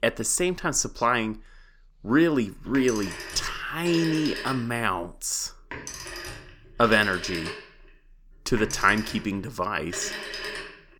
at the same time, supplying really, really Tiny amounts of energy to the timekeeping device